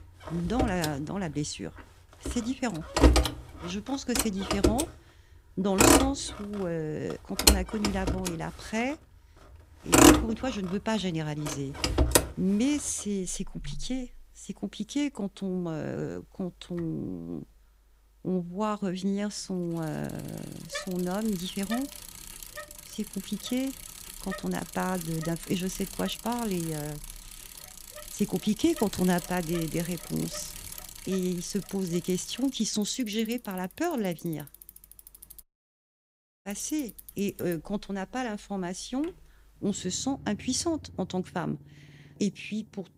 dans la dans la blessure. C'est différent. Je pense que c'est différent dans le sens où euh, quand on a connu l'avant et l'après et encore une fois je ne veux pas généraliser mais c'est, c'est compliqué c'est compliqué quand on euh, quand on, on voit revenir son euh, son homme différent c'est compliqué quand on n'a pas de d'inf... et je sais de quoi je parle et euh, c'est compliqué quand on n'a pas des, des réponses et ils se posent des questions qui sont suggérées par la peur de l'avenir. passer? Et euh, quand on n'a pas l'information, on se sent impuissante en tant que femme. Et puis, pour